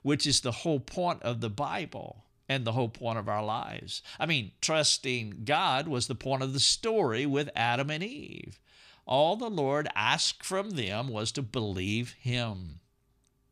which is the whole point of the Bible and the whole point of our lives. I mean, trusting God was the point of the story with Adam and Eve. All the Lord asked from them was to believe Him.